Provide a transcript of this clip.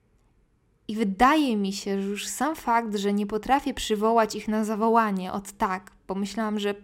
i wydaje mi się że już sam fakt, że nie potrafię przywołać ich na zawołanie od tak. pomyślałam, że